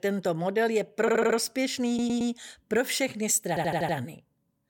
tento model je prospěšný pro všechny strany.